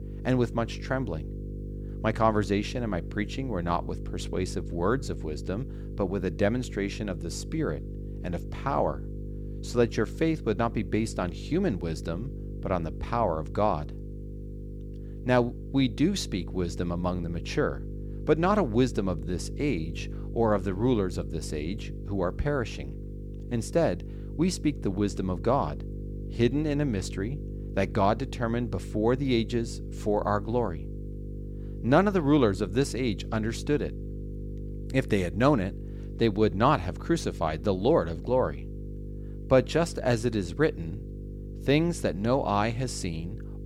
and with much trembling. My conversation and my preaching were not with persuasive words of wisdom, but with a demonstration of the Spirit and of power, so that your faith would not be based on human wisdom, but on the power of God. Now we do speak wisdom among the mature. But not a wisdom of this age or of the rulers of this age who are perishing. Instead, we speak the wisdom of God, hidden in a mystery that God determined before the ages for our glory. None of the rulers of this age understood it. If they had known it, they would not have crucified the Lord of glory. But just as it is written, Things that no eye has seen,